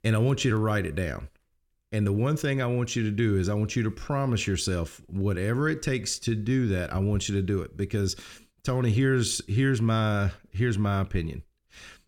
And I want you to write it down. And the one thing I want you to do is I want you to promise yourself whatever it takes to do that I want you to do it because Tony here's here's my here's my opinion.